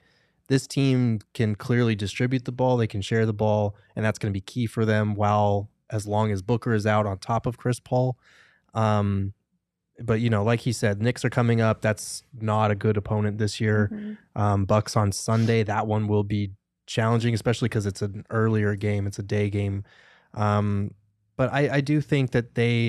this team can clearly distribute the ball, they can share the ball, and that's going to be key for them while as long as Booker is out on top of Chris Paul. Um, but, you know, like he said, Knicks are coming up. That's not a good opponent this year. Mm-hmm. Um, Bucks on Sunday, that one will be. Challenging, especially because it's an earlier game. It's a day game. Um, but I, I do think that they,